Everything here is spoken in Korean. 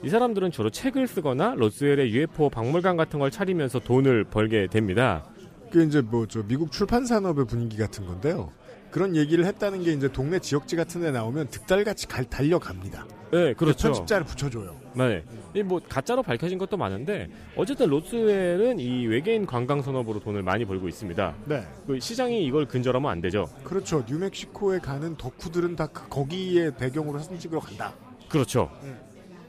이 사람들은 주로 책을 쓰거나 로스웰의 UFO 박물관 같은 걸 차리면서 돈을 벌게 됩니다. 이게 이제 뭐, 저, 미국 출판산업의 분위기 같은 건데요. 그런 얘기를 했다는 게 이제 동네 지역지 같은 데 나오면 득달같이 가, 달려갑니다. 네, 그렇죠. 그 집자를 붙여줘요. 네. 음. 뭐, 가짜로 밝혀진 것도 많은데, 어쨌든 로스웰은 이 외계인 관광산업으로 돈을 많이 벌고 있습니다. 네. 그 시장이 이걸 근절하면 안 되죠. 그렇죠. 뉴멕시코에 가는 덕후들은 다그 거기에 배경으로 사진 찍으러 간다. 그렇죠.